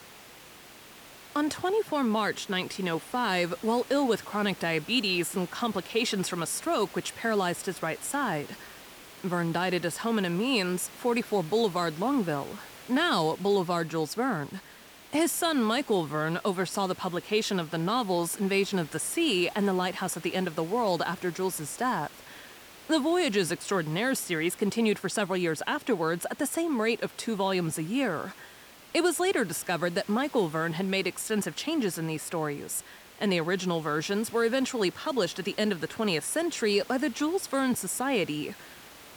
On 24 March 1905, while ill with chronic diabetes and complications from a stroke which paralyzed his right side, Verne died at his home in Amiens, 44 Boulevard Longville. Now, Boulevard Jules Verne, his son Michael Verne oversaw the publication of the novels Invasion of the Sea and The Lighthouse at the End of the World after Jules's death. The Voyages Extraordinaire series continued for several years afterwards at the same rate of 2 volumes a year. It was later discovered that Michael Verne had made extensive changes in these stories, and the original versions were eventually published at the end of the 20th century by the Jules Verne Society.